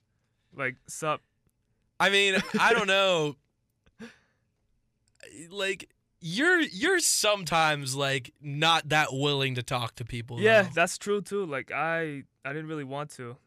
like sup i mean i don't know like you're you're sometimes like not that willing to talk to people yeah though. that's true too like i i didn't really want to